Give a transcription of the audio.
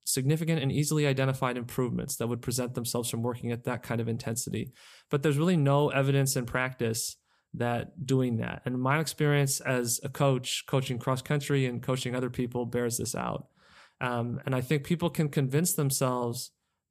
Significant and easily identified improvements that would present themselves from working at that kind of intensity. But there's really no evidence in practice that doing that. And my experience as a coach, coaching cross country and coaching other people bears this out. Um, and I think people can convince themselves